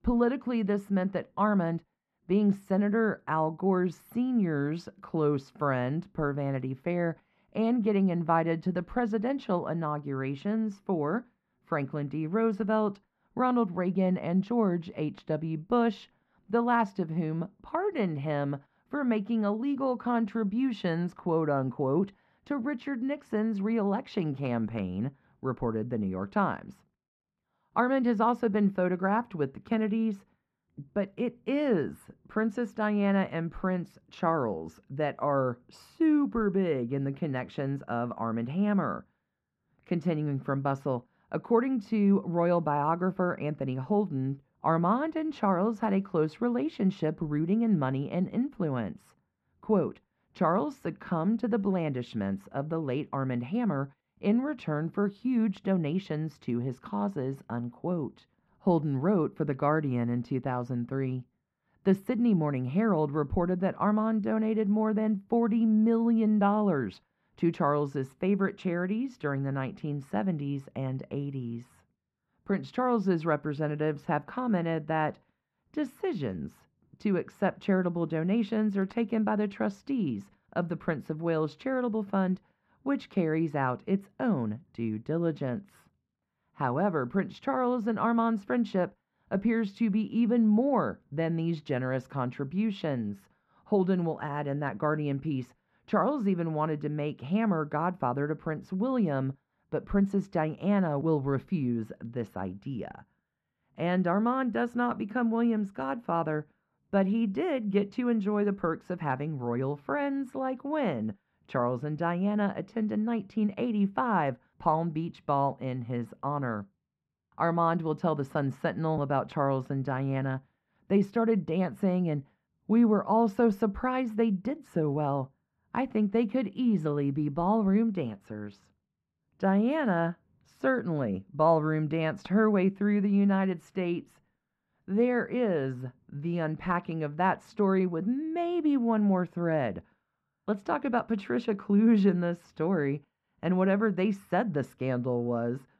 politically this meant that armand being senator al gore's senior's close friend per vanity fair and getting invited to the presidential inaugurations for franklin d roosevelt. Ronald Reagan and George H.W. Bush, the last of whom pardoned him for making illegal contributions, quote unquote, to Richard Nixon's reelection campaign, reported the New York Times. Armand has also been photographed with the Kennedys, but it is Princess Diana and Prince Charles that are super big in the connections of Armand Hammer. Continuing from Bustle, According to royal biographer Anthony Holden, Armand and Charles had a close relationship rooting in money and influence. Quote, "Charles succumbed to the blandishments of the late Armand Hammer in return for huge donations to his causes," unquote. Holden wrote for the Guardian in 2003. The Sydney Morning Herald reported that Armand donated more than $40 million. To Charles's favorite charities during the 1970s and 80s. Prince Charles's representatives have commented that decisions to accept charitable donations are taken by the trustees of the Prince of Wales Charitable Fund, which carries out its own due diligence. However, Prince Charles and Armand's friendship appears to be even more than these generous contributions. Holden will add in that Guardian piece. Charles even wanted to make Hammer godfather to Prince William, but Princess Diana will refuse this idea. And Armand does not become William's godfather, but he did get to enjoy the perks of having royal friends, like when Charles and Diana attend a 1985 Palm Beach Ball in his honor. Armand will tell the Sun Sentinel about Charles and Diana. They started dancing, and we were all so surprised they did so well. I think they could easily be ballroom dancers. Diana, certainly, Ballroom danced her way through the United States. There is the unpacking of that story with maybe one more thread. Let's talk about Patricia Cluge in this story, and whatever they said the scandal was,